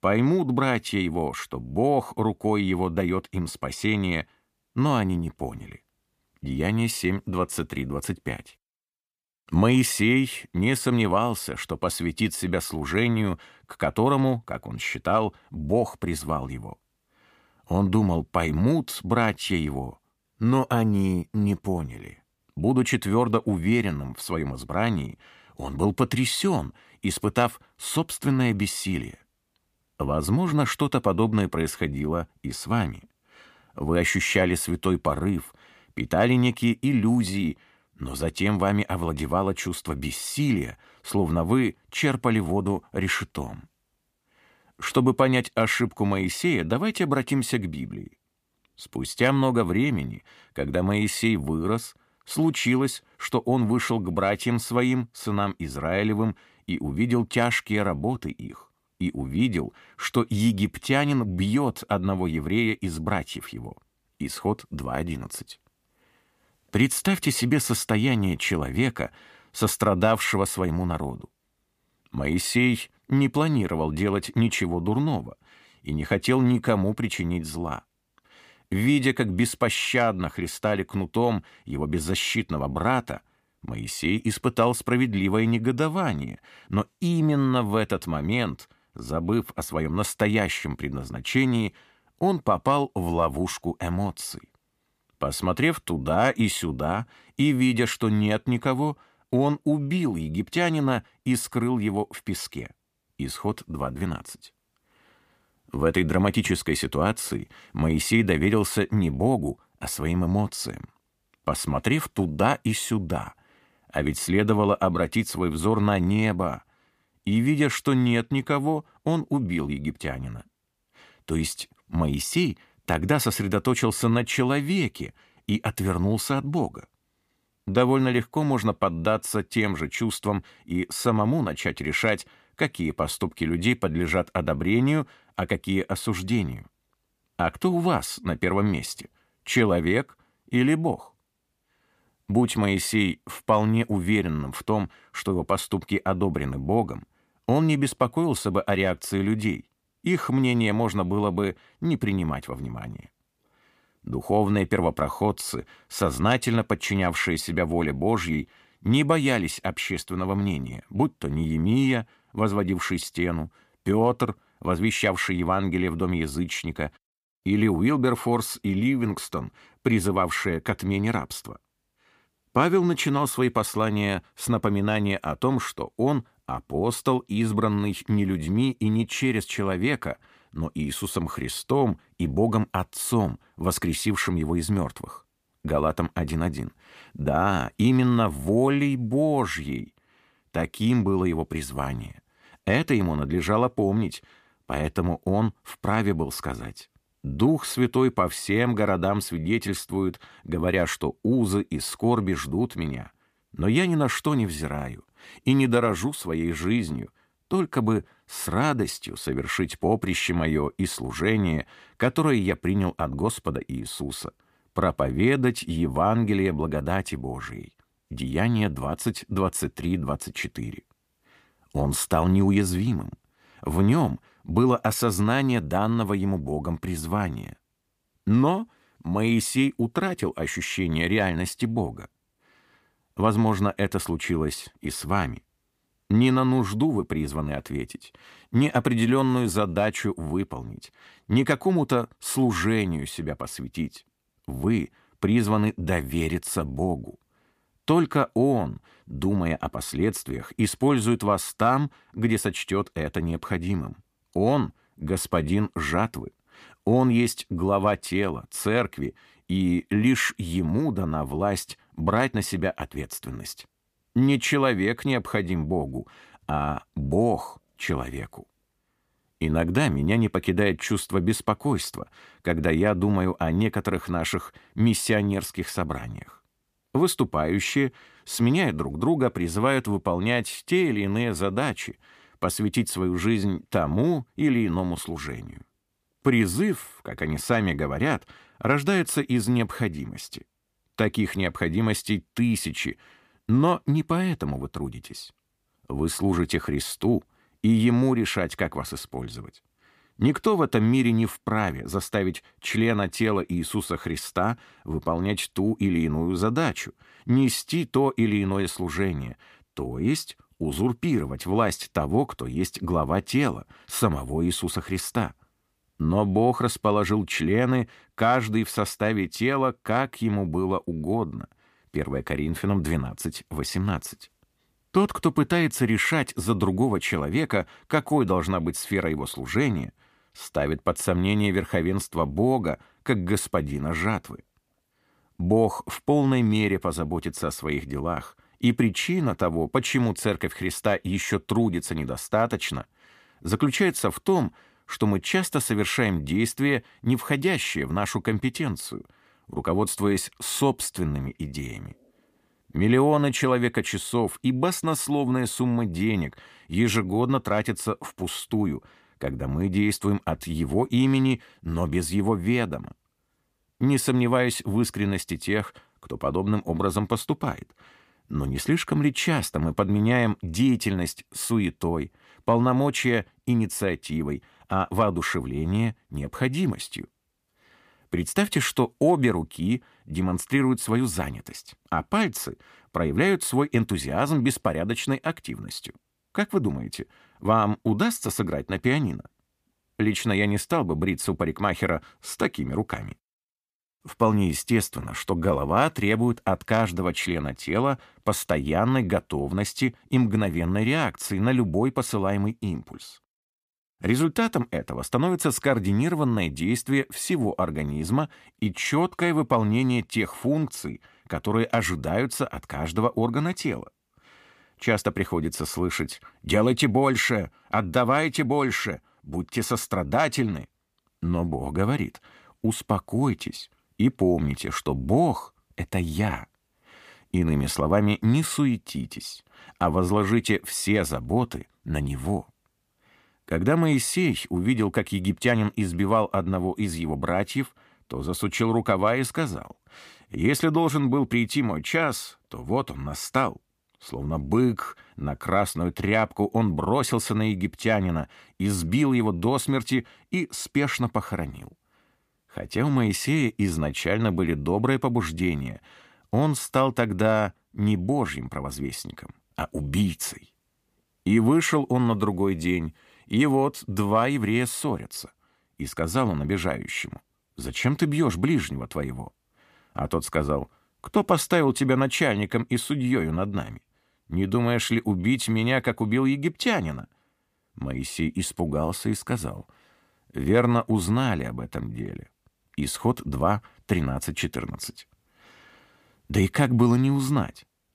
поймут братья его, что Бог рукой его дает им спасение, но они не поняли. Деяние 7.23.25 Моисей не сомневался, что посвятит себя служению, к которому, как он считал, Бог призвал его. Он думал, поймут братья его. Но они не поняли. Будучи твердо уверенным в своем избрании, он был потрясен, испытав собственное бессилие. Возможно, что-то подобное происходило и с вами. Вы ощущали святой порыв, питали некие иллюзии, но затем вами овладевало чувство бессилия, словно вы черпали воду решетом. Чтобы понять ошибку Моисея, давайте обратимся к Библии. Спустя много времени, когда Моисей вырос, случилось, что он вышел к братьям своим, сынам Израилевым, и увидел тяжкие работы их, и увидел, что египтянин бьет одного еврея из братьев его. Исход 2.11. Представьте себе состояние человека, сострадавшего своему народу. Моисей не планировал делать ничего дурного и не хотел никому причинить зла. Видя, как беспощадно христали кнутом его беззащитного брата, Моисей испытал справедливое негодование. Но именно в этот момент, забыв о своем настоящем предназначении, он попал в ловушку эмоций. Посмотрев туда и сюда, и видя, что нет никого, он убил египтянина и скрыл его в песке. Исход 2.12. В этой драматической ситуации Моисей доверился не Богу, а своим эмоциям. Посмотрев туда и сюда, а ведь следовало обратить свой взор на небо, и, видя, что нет никого, он убил египтянина. То есть Моисей тогда сосредоточился на человеке и отвернулся от Бога. Довольно легко можно поддаться тем же чувствам и самому начать решать, какие поступки людей подлежат одобрению, а какие осуждению. А кто у вас на первом месте? Человек или Бог? Будь Моисей вполне уверенным в том, что его поступки одобрены Богом, он не беспокоился бы о реакции людей, их мнение можно было бы не принимать во внимание. Духовные первопроходцы, сознательно подчинявшие себя воле Божьей, не боялись общественного мнения, будь то Неемия, возводивший стену, Петр, возвещавший Евангелие в доме язычника, или Уилберфорс и Ливингстон, призывавшие к отмене рабства. Павел начинал свои послания с напоминания о том, что он — апостол, избранный не людьми и не через человека, но Иисусом Христом и Богом Отцом, воскресившим его из мертвых. Галатам 1.1. Да, именно волей Божьей таким было его призвание. Это ему надлежало помнить, поэтому он вправе был сказать. «Дух Святой по всем городам свидетельствует, говоря, что узы и скорби ждут меня, но я ни на что не взираю и не дорожу своей жизнью, только бы с радостью совершить поприще мое и служение, которое я принял от Господа Иисуса, проповедать Евангелие благодати Божией». Деяние 20, 23, 24. Он стал неуязвимым. В нем было осознание данного ему Богом призвания. Но Моисей утратил ощущение реальности Бога. Возможно, это случилось и с вами. Не на нужду вы призваны ответить, не определенную задачу выполнить, не какому-то служению себя посвятить. Вы призваны довериться Богу. Только он, думая о последствиях, использует вас там, где сочтет это необходимым. Он — господин жатвы. Он есть глава тела, церкви, и лишь ему дана власть брать на себя ответственность. Не человек необходим Богу, а Бог человеку. Иногда меня не покидает чувство беспокойства, когда я думаю о некоторых наших миссионерских собраниях. Выступающие, сменяя друг друга, призывают выполнять те или иные задачи, посвятить свою жизнь тому или иному служению. Призыв, как они сами говорят, рождается из необходимости. Таких необходимостей тысячи, но не поэтому вы трудитесь. Вы служите Христу и ему решать, как вас использовать. Никто в этом мире не вправе заставить члена тела Иисуса Христа выполнять ту или иную задачу, нести то или иное служение, то есть узурпировать власть того, кто есть глава тела, самого Иисуса Христа. Но Бог расположил члены, каждый в составе тела, как ему было угодно. 1 Коринфянам 12, 18. Тот, кто пытается решать за другого человека, какой должна быть сфера его служения – ставит под сомнение верховенство Бога как господина жатвы. Бог в полной мере позаботится о своих делах, и причина того, почему Церковь Христа еще трудится недостаточно, заключается в том, что мы часто совершаем действия, не входящие в нашу компетенцию, руководствуясь собственными идеями. Миллионы человека часов и баснословная сумма денег ежегодно тратятся впустую, когда мы действуем от Его имени, но без Его ведома. Не сомневаюсь в искренности тех, кто подобным образом поступает. Но не слишком ли часто мы подменяем деятельность суетой, полномочия инициативой, а воодушевление необходимостью? Представьте, что обе руки демонстрируют свою занятость, а пальцы проявляют свой энтузиазм беспорядочной активностью. Как вы думаете, вам удастся сыграть на пианино? Лично я не стал бы бриться у парикмахера с такими руками. Вполне естественно, что голова требует от каждого члена тела постоянной готовности и мгновенной реакции на любой посылаемый импульс. Результатом этого становится скоординированное действие всего организма и четкое выполнение тех функций, которые ожидаются от каждого органа тела часто приходится слышать «делайте больше, отдавайте больше, будьте сострадательны». Но Бог говорит «успокойтесь и помните, что Бог — это я». Иными словами, не суетитесь, а возложите все заботы на Него. Когда Моисей увидел, как египтянин избивал одного из его братьев, то засучил рукава и сказал, «Если должен был прийти мой час, то вот он настал». Словно бык на красную тряпку он бросился на египтянина, избил его до смерти и спешно похоронил. Хотя у Моисея изначально были добрые побуждения, он стал тогда не божьим провозвестником, а убийцей. И вышел он на другой день, и вот два еврея ссорятся. И сказал он обижающему, «Зачем ты бьешь ближнего твоего?» А тот сказал, «Кто поставил тебя начальником и судьею над нами?» не думаешь ли убить меня, как убил египтянина?» Моисей испугался и сказал, «Верно узнали об этом деле». Исход 2, 13, 14. Да и как было не узнать?